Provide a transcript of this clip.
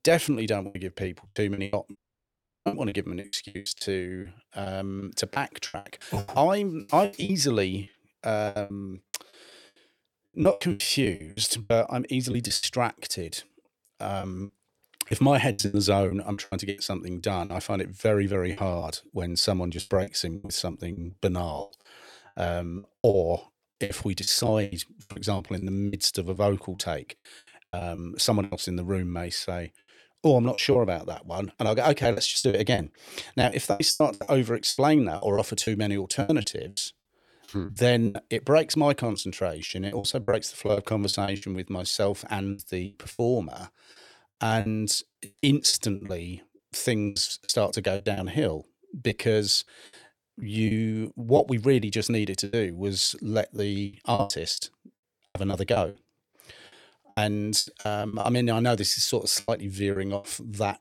definitely don't want to give people too many options, don't want to give them an excuse to um, to backtrack. Ooh. I'm I'm easily um. Not confused, but I'm easily distracted. Um, if my head's in the zone, I'm trying to get something done. I find it very, very hard when someone just breaks in with something banal. Um, or if we decide, for example, in the midst of a vocal take, um, someone else in the room may say, Oh, I'm not sure about that one. And I'll go, Okay, let's just do it again. Now, if they start to over explain that or offer too many alternatives, Hmm. then it breaks my concentration it also breaks the flow of conversation with myself and the performer and instantly things start to go downhill because you what we really just needed to do was let the artist have another go and um, I mean, I know this is sort of slightly veering off that,